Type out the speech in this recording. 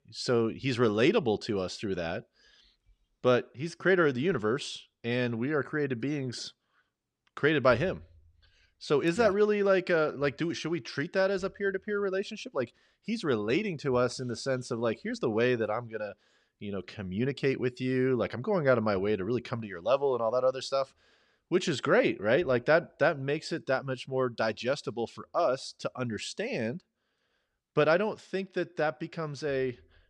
so he's relatable to us through that, but he's the creator of the universe, and we are created beings created by him. So is yeah. that really like a like? Do should we treat that as a peer to peer relationship? Like he's relating to us in the sense of like, here's the way that I'm gonna, you know, communicate with you. Like I'm going out of my way to really come to your level and all that other stuff, which is great, right? Like that that makes it that much more digestible for us to understand. But I don't think that that becomes a